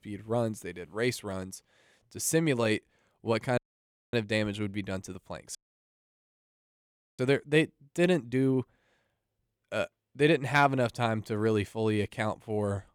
runs. They did race runs to simulate what kind of damage would be done to the plank. So they they didn't do they didn't have enough time to really fully account for